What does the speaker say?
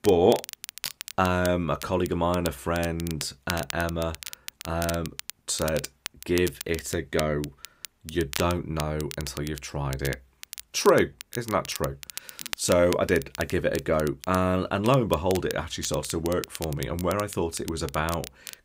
But um, a colleague of mine, a friend uh, Emma, um, said, "Give it a go. You don't know until you've tried it." True, isn't that true? So I did. I give it a go, and, and lo and behold, it actually starts to work for me. And where I thought it was about